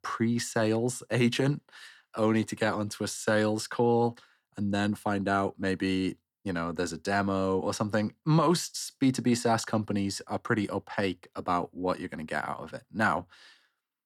pre sales agent only to get onto a sales call and then find out maybe? you know there's a demo or something most B2B SaaS companies are pretty opaque about what you're going to get out of it now